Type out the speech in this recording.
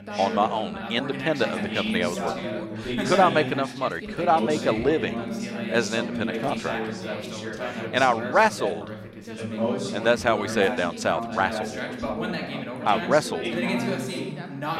on my own independent of the company i was working for could i make enough money could i make a living as an independent contractor and i wrestled and that's how we say it down south wrestled i wrestled